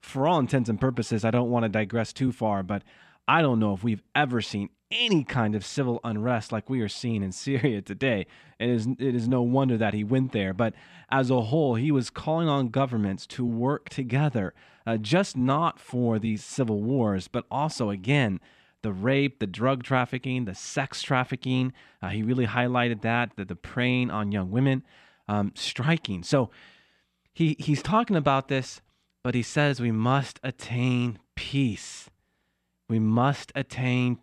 for all intents and purposes, I don't want to digress too far, but I don't know if we've ever seen any kind of civil unrest like we are seeing in Syria today. It is, it is no wonder that he went there. But as a whole, he was calling on governments to work together, uh, just not for these civil wars, but also, again, the rape, the drug trafficking, the sex trafficking. Uh, he really highlighted that, the, the preying on young women, um, striking. So he he's talking about this but he says we must attain peace we must attain